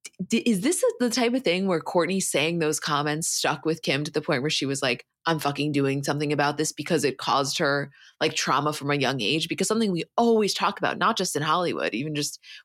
is this the type of thing where Courtney saying those comments stuck with Kim to the point where she was like, I'm fucking doing something about this because it caused her like trauma from a young age? Because something we always talk about, not just in Hollywood, even just